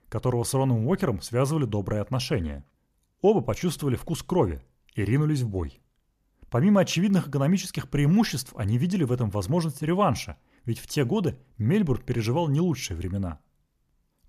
которого с Роном Уокером связывали добрые отношения. Оба почувствовали вкус крови и ринулись в бой. Помимо очевидных экономических преимуществ, они видели в этом возможность реванша, ведь в те годы Мельбурт переживал не лучшие времена.